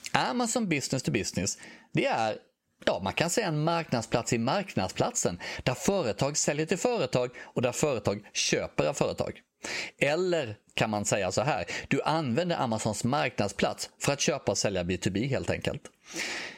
Amazon Business to Business, det är Ja, man kan säga en marknadsplats i marknadsplatsen där företag säljer till företag och där företag köper av företag. Eller kan man säga så här, du använder Amazons marknadsplats för att köpa och sälja B2B helt enkelt.